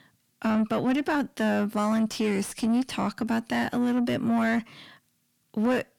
Um, but what about the volunteers? Can you talk about that a little bit more? What,